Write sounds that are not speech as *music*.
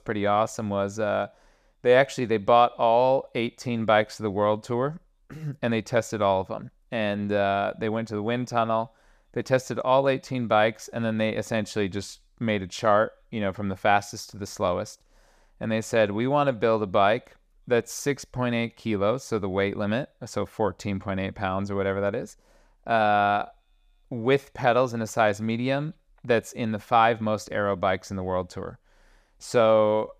pretty awesome was uh, they actually they bought all 18 bikes of the World Tour, *clears throat* and they tested all of them, and uh, they went to the wind tunnel. They tested all 18 bikes, and then they essentially just made a chart, you know, from the fastest to the slowest. And they said, "We want to build a bike that's 6.8 kilos, so the weight limit, so 14.8 pounds or whatever that is, uh, with pedals in a size medium that's in the five most aero bikes in the World Tour." So